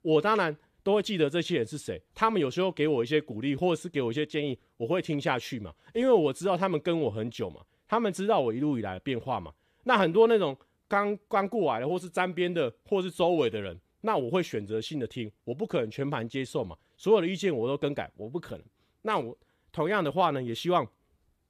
我当然都会记得这些人是谁。他们有时候给我一些鼓励，或者是给我一些建议，我会听下去嘛，因为我知道他们跟我很久嘛，他们知道我一路以来的变化嘛。那很多那种。刚刚过来的，或是沾边的，或是周围的人，那我会选择性的听，我不可能全盘接受嘛，所有的意见我都更改，我不可能。那我同样的话呢，也希望